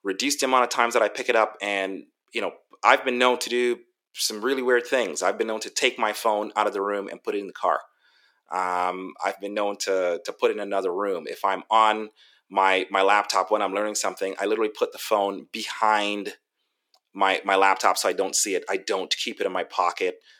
reduce the amount of times that I pick it up. And you know, I've been known to do some really weird things. I've been known to take my phone out of the room and put it in the car. Um, I've been known to to put it in another room if I'm on my my laptop when I'm learning something. I literally put the phone behind. My, my laptop so i don't see it i don't keep it in my pocket